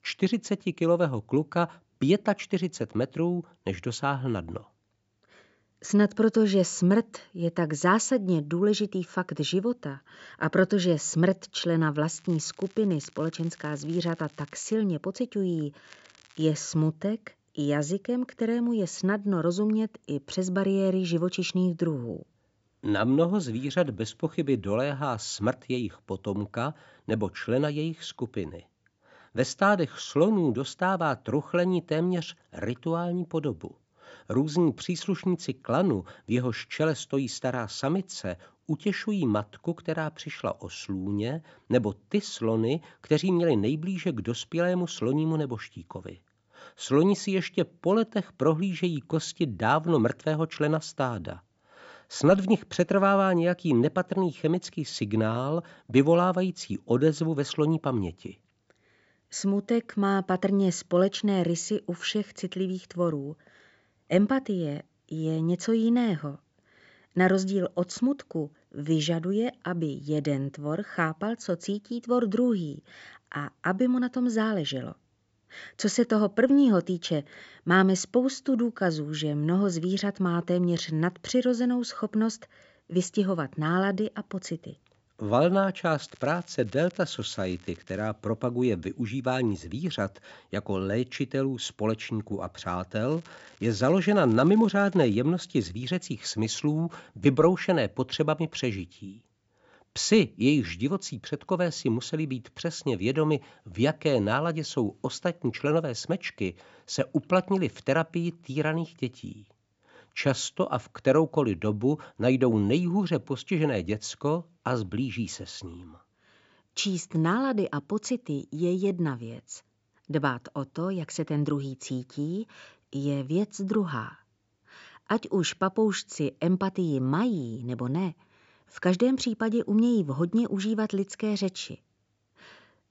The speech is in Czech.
40-kilového kluka 45 metrů, než dosáhl na dno. Snad protože smrt je tak zásadně důležitý fakt života a protože smrt člena vlastní skupiny společenská zvířata tak silně pocitují, je smutek i jazykem, kterému je snadno rozumět i přes bariéry živočišných druhů. Na mnoho zvířat bez pochyby doléhá smrt jejich potomka nebo člena jejich skupiny. Ve stádech slonů dostává truchlení téměř rituální podobu různí příslušníci klanu, v jeho čele stojí stará samice, utěšují matku, která přišla o slůně, nebo ty slony, kteří měli nejblíže k dospělému slonímu nebo štíkovi. Sloni si ještě po letech prohlížejí kosti dávno mrtvého člena stáda. Snad v nich přetrvává nějaký nepatrný chemický signál, vyvolávající odezvu ve sloní paměti. Smutek má patrně společné rysy u všech citlivých tvorů. Empatie je něco jiného. Na rozdíl od smutku vyžaduje, aby jeden tvor chápal, co cítí tvor druhý a aby mu na tom záleželo. Co se toho prvního týče, máme spoustu důkazů, že mnoho zvířat má téměř nadpřirozenou schopnost vystěhovat nálady a pocity. Valná část práce Delta Society, která propaguje využívání zvířat jako léčitelů, společníků a přátel, je založena na mimořádné jemnosti zvířecích smyslů, vybroušené potřebami přežití. Psi, jejichž divocí předkové, si museli být přesně vědomi, v jaké náladě jsou ostatní členové smečky, se uplatnili v terapii týraných dětí. Často a v kteroukoliv dobu najdou nejhůře postižené děcko, a zblíží se s ním. Číst nálady a pocity je jedna věc. Dbát o to, jak se ten druhý cítí, je věc druhá. Ať už papoušci empatii mají nebo ne, v každém případě umějí vhodně užívat lidské řeči.